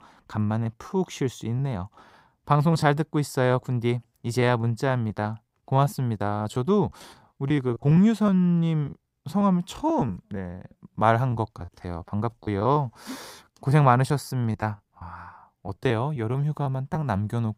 간만에 푹쉴수 있네요. 방송 잘 듣고 있어요. 군디 이제야 문자합니다. 고맙습니다. 저도 우리 그 공유선 님. 성함을 처음 말한 것 같아요. 반갑고요. 고생 많으셨습니다. 어때요? 여름 휴가만 딱